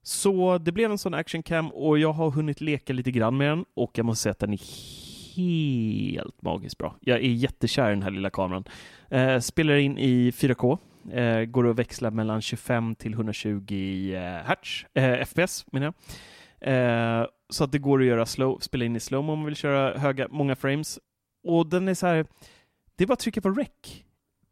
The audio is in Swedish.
Så det blev en sån action cam och jag har hunnit leka lite grann med den och jag måste säga att den är Helt magiskt bra. Jag är jättekär i den här lilla kameran. Eh, spelar in i 4K, eh, går att växla mellan 25 till 120 hertz eh, FPS menar jag. Eh, så att det går att göra slow, spela in i slow om man vill köra höga, många frames. Och den är så här, det var bara att på rec.